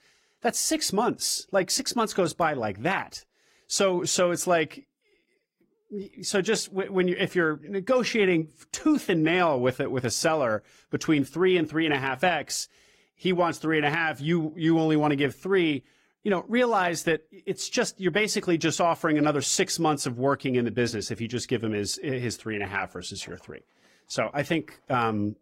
that's six months like six months goes by like that so, so it's like so just when you if you're negotiating tooth and nail with it with a seller between three and three and a half x he wants three and a half you you only want to give three you know realize that it's just you're basically just offering another six months of working in the business if you just give him his his three and a half versus your three so, I think, um,